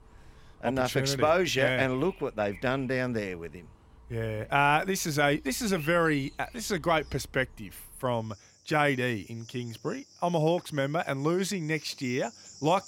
enough exposure yeah. and look what they've done down there with him. Yeah, uh, this is a this is a very uh, this is a great perspective from JD in Kingsbury. I'm a Hawks member, and losing next year,